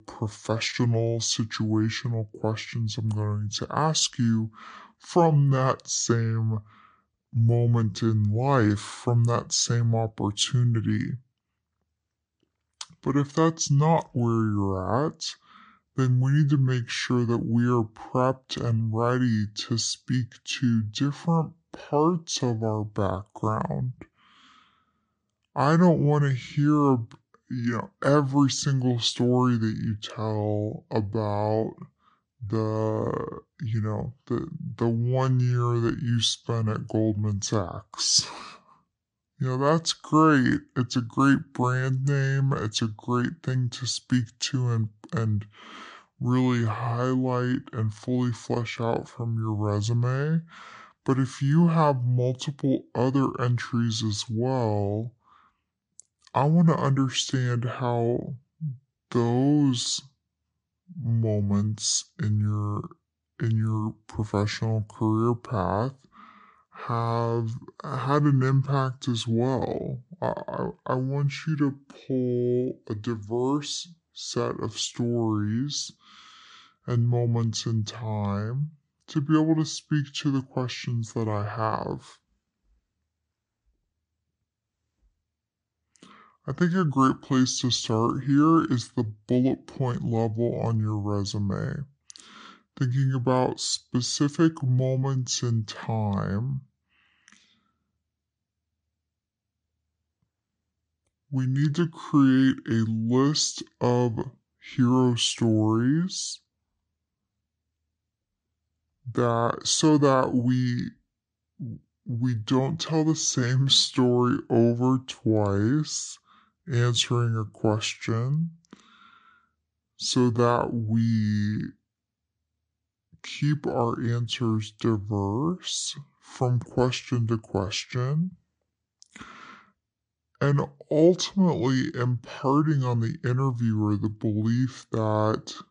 professional situational questions I'm going to ask you from that same moment in life from that same opportunity. But if that's not where you're at then we need to make sure that we are prepped and ready to speak to different parts of our background. I don't want to hear a you know every single story that you tell about the you know the the one year that you spent at goldman sachs you know that's great it's a great brand name it's a great thing to speak to and and really highlight and fully flesh out from your resume but if you have multiple other entries as well i want to understand how those moments in your in your professional career path have had an impact as well I, I want you to pull a diverse set of stories and moments in time to be able to speak to the questions that i have i think a great place to start here is the bullet point level on your resume thinking about specific moments in time we need to create a list of hero stories that so that we we don't tell the same story over twice answering a question so that we keep our answers diverse from question to question. and ultimately imparting on the interviewer the belief that